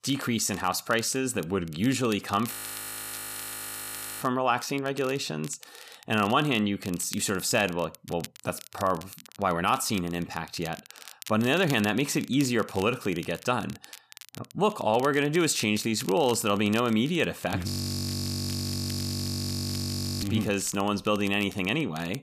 Decrease in house prices that would usually come from relaxing regulations, and on one hand, you can you sort of said, well, well, that's parv- why we're not seeing an impact yet. But on the other hand, that makes it easier politically to get done. Look, all we're going to do is change these rules. There'll be no immediate effect mm-hmm. because no one's building anything anyway.